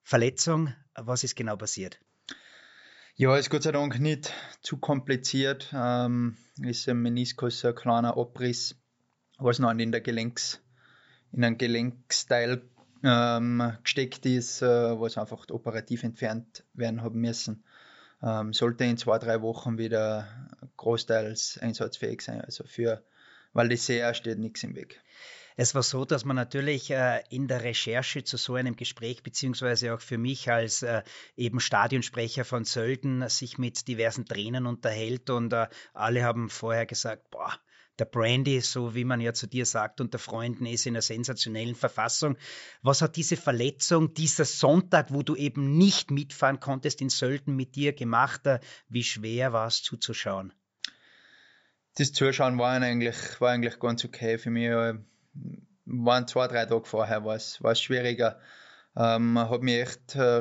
Verletzung, was ist genau passiert? Ja, ist Gott sei Dank nicht zu kompliziert, ähm, ist im Meniskus ein kleiner Abriss, was noch in der Gelenks, in einem Gelenksteil ähm, gesteckt ist, äh, was einfach operativ entfernt werden haben müssen, ähm, sollte in zwei, drei Wochen wieder großteils einsatzfähig sein, also für, weil das sehr steht nichts im Weg. Es war so, dass man natürlich in der Recherche zu so einem Gespräch beziehungsweise auch für mich als eben Stadionsprecher von Sölden sich mit diversen Tränen unterhält und alle haben vorher gesagt, boah, der Brandy, so wie man ja zu dir sagt, und der Freundin ist in einer sensationellen Verfassung. Was hat diese Verletzung, dieser Sonntag, wo du eben nicht mitfahren konntest in Sölden mit dir gemacht, wie schwer war es zuzuschauen? Das Zuschauen war eigentlich war eigentlich ganz okay für mich waren zwei, drei Tage vorher war es schwieriger. Ähm, hat mich echt äh,